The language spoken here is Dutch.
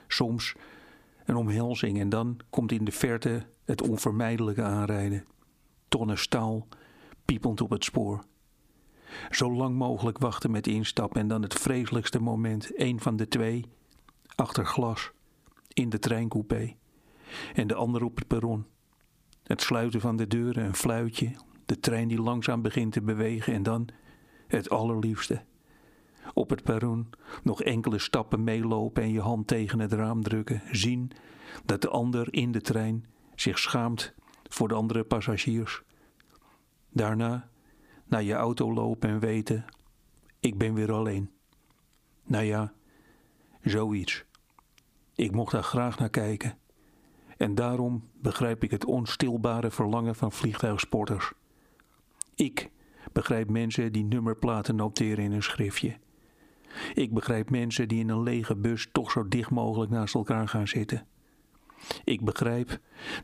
Soms een omhelzing en dan komt in de verte het onvermijdelijke aanrijden. Tonnen staal piepend op het spoor. Zo lang mogelijk wachten met instap. En dan het vreselijkste moment. één van de twee. Achter glas. In de treincoupé. En de ander op het perron. Het sluiten van de deuren. Een fluitje. De trein die langzaam begint te bewegen. En dan. Het allerliefste. Op het perron. Nog enkele stappen meelopen. En je hand tegen het raam drukken. Zien dat de ander in de trein. zich schaamt voor de andere passagiers. Daarna. Naar je auto lopen en weten. Ik ben weer alleen. Nou ja, zoiets. Ik mocht daar graag naar kijken. En daarom begrijp ik het onstilbare verlangen van vliegtuigsporters. Ik begrijp mensen die nummerplaten noteren in een schriftje. Ik begrijp mensen die in een lege bus toch zo dicht mogelijk naast elkaar gaan zitten. Ik begrijp